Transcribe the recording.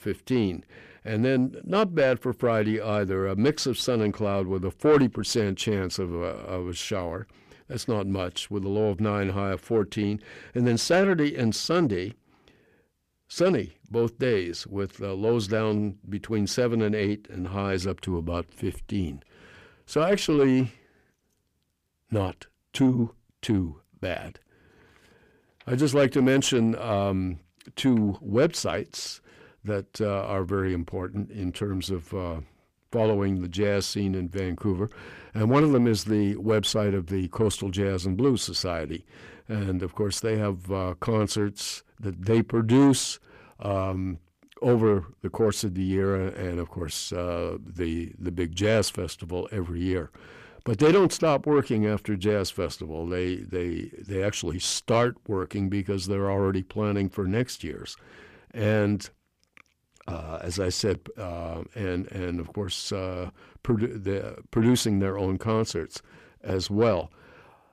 15. And then not bad for Friday either, a mix of sun and cloud with a 40% chance of a, of a shower. That's not much, with a low of 9, high of 14. And then Saturday and Sunday, sunny both days, with uh, lows down between 7 and 8, and highs up to about 15. So actually, not too, too bad. I'd just like to mention um, two websites that uh, are very important in terms of uh, following the jazz scene in Vancouver. And one of them is the website of the Coastal Jazz and Blues Society. And of course, they have uh, concerts that they produce um, over the course of the year, and of course, uh, the, the big jazz festival every year. But they don't stop working after Jazz Festival. They, they, they actually start working because they're already planning for next year's. And uh, as I said, uh, and, and of course, uh, produ- the, producing their own concerts as well.